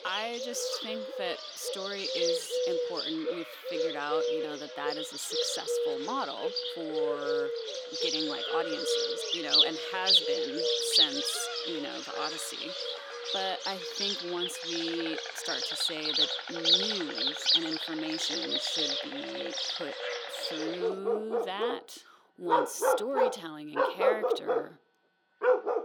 I just think that story is important. We've figured out you know that that is a successful model for getting like audiences, you know, and has been since you know the Odyssey. But I think once we start to say that news and information should be put through that once storytelling and character